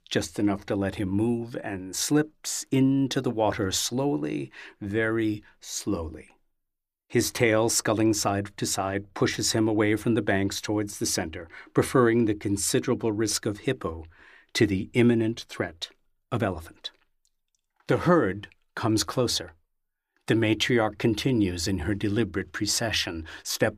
just enough to let him move and slips into the water slowly, very slowly. His tail sculling side to side, pushes him away from the banks towards the center, preferring the considerable risk of hippo to the imminent threat of elephant. The herd comes closer. the matriarch continues in her deliberate precession, step